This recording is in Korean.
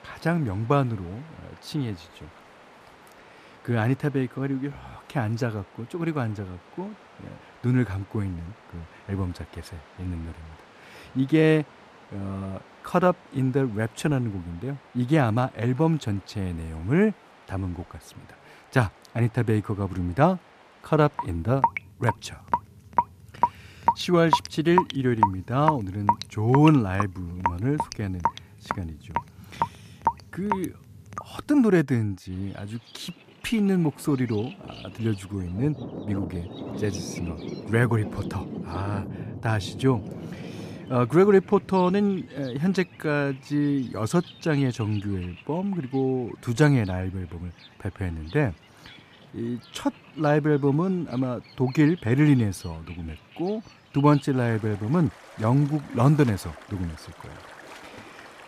가장 명반으로 어, 칭해지죠. 그 아니타 베이커가 이렇게, 이렇게 앉아갖고 쪼그리고 앉아갖고 예, 눈을 감고 있는 그 앨범 자켓에 있는 노래입니다. 이게 어 컷업 인더 랩처라는 곡인데요. 이게 아마 앨범 전체의 내용을 담은 곡 같습니다. 자, 아니타 베이커가 부릅니다. 컷업 인더 랩처 10월 17일 일요일입니다. 오늘은 좋은 라이브 음원을 소개하는 시간이죠. 그, 어떤 노래든지 아주 깊이 있는 목소리로 아, 들려주고 있는 미국의 재즈싱어, 그레고리 포터. 아, 다 아시죠? 아, 그레고리 포터는 현재까지 6장의 정규앨범, 그리고 2장의 라이브 앨범을 발표했는데, 이첫 라이브 앨범은 아마 독일 베를린에서 녹음했고, 두 번째 라이브 앨범은 영국 런던에서 녹음했을 거예요.